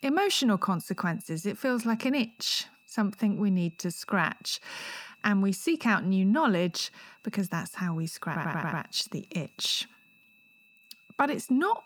emotional consequences. It feels like an itch, something we need to scratch. And we seek out new knowledge because that's how we scratch the itch. But it's not